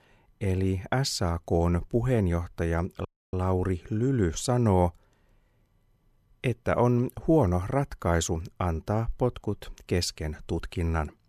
eli SAK puheenjohtaja Lauri Lyly sanoo – että on huono ratkaisu antaa potkut kesken tutkinnan.